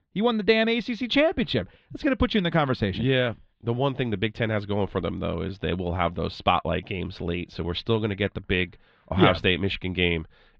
He won the damn ACC championship. That's going to put you in the conversation. Yeah, the one thing the Big Ten has going for them though is they will have those spotlight games late, so we're still going to get the big Ohio yeah. State Michigan game.